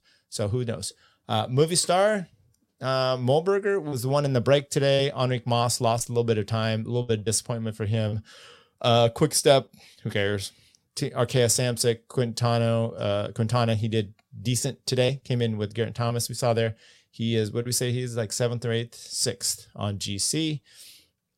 so who knows uh movie star uh molberger was the one in the break today onrick moss lost a little bit of time a little bit of disappointment for him uh quick step who cares T- Arkea Samsic Quintano uh, Quintana he did decent today came in with Garrett Thomas we saw there he is what do we say he's like seventh or eighth sixth on GC